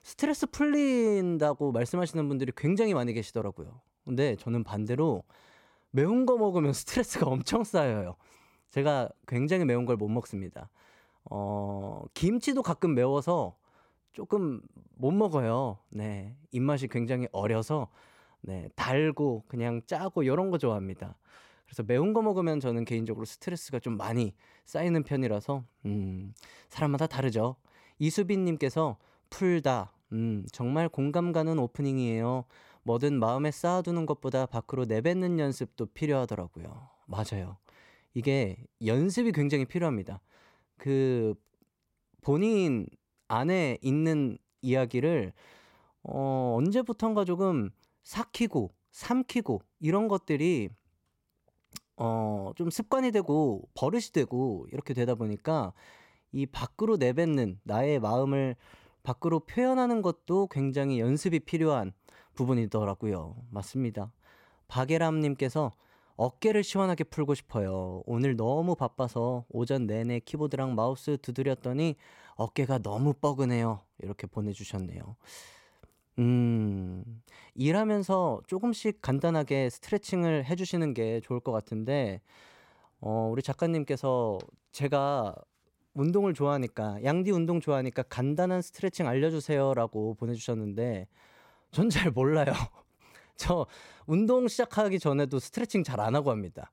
스트레스 풀린다고 말씀하시는 분들이 굉장히 많이 계시더라고요. 근데 저는 반대로 매운 거 먹으면 스트레스가 엄청 쌓여요. 제가 굉장히 매운 걸못 먹습니다. 어, 김치도 가끔 매워서 조금 못 먹어요. 네 입맛이 굉장히 어려서. 네 달고 그냥 짜고 이런 거 좋아합니다. 그래서 매운 거 먹으면 저는 개인적으로 스트레스가 좀 많이 쌓이는 편이라서 음, 사람마다 다르죠. 이수빈 님께서 풀다 음 정말 공감가는 오프닝이에요. 뭐든 마음에 쌓아두는 것보다 밖으로 내뱉는 연습도 필요하더라고요. 맞아요. 이게 연습이 굉장히 필요합니다. 그 본인 안에 있는 이야기를 어 언제부턴가 조금 삭히고, 삼키고, 이런 것들이, 어, 좀 습관이 되고, 버릇이 되고, 이렇게 되다 보니까, 이 밖으로 내뱉는, 나의 마음을 밖으로 표현하는 것도 굉장히 연습이 필요한 부분이더라고요. 맞습니다. 박애람님께서 어깨를 시원하게 풀고 싶어요. 오늘 너무 바빠서 오전 내내 키보드랑 마우스 두드렸더니 어깨가 너무 뻐근해요. 이렇게 보내주셨네요. 음 일하면서 조금씩 간단하게 스트레칭을 해주시는 게 좋을 것 같은데 어, 우리 작가님께서 제가 운동을 좋아하니까 양디 운동 좋아하니까 간단한 스트레칭 알려주세요라고 보내주셨는데 전잘 몰라요 저 운동 시작하기 전에도 스트레칭 잘안 하고 합니다